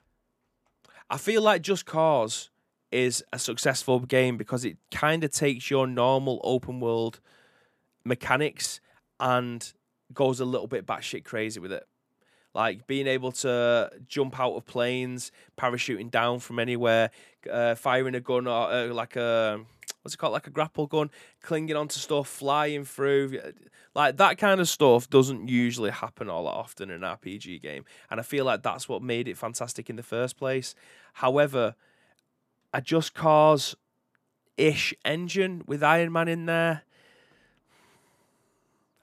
I feel like Just Cause is a successful game because it kind of takes your normal open world mechanics and goes a little bit batshit crazy with it. Like being able to jump out of planes, parachuting down from anywhere, uh, firing a gun, or uh, like a. What's it called? Like a grapple gun, clinging onto stuff, flying through. Like that kind of stuff doesn't usually happen all that often in an RPG game. And I feel like that's what made it fantastic in the first place. However, a just cause ish engine with Iron Man in there.